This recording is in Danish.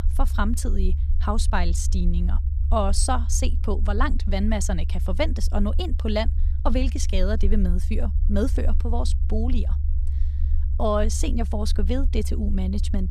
for fremtidige havspejlstigninger og så set på, hvor langt vandmasserne kan forventes at nå ind på land, og hvilke skader det vil medføre medfører på vores boliger. Og seniorforsker ved DTU Management,